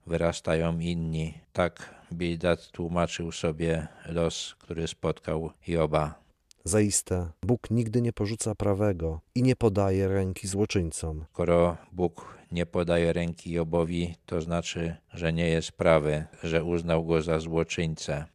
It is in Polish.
wyrastają inni. Tak Bildat tłumaczył sobie los, który spotkał Joba. Zaiste. Bóg nigdy nie porzuca prawego i nie podaje ręki złoczyńcom. Skoro Bóg nie podaje ręki Jobowi, to znaczy, że nie jest prawy, że uznał go za złoczyńcę.